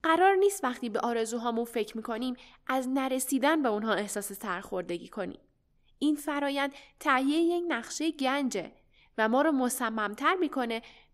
قرار نیست وقتی به آرزوهامون فکر میکنیم از نرسیدن به اونها احساس سرخوردگی کنیم. این فرایند تهیه یک نقشه گنج و ما رو مصممتر میکنه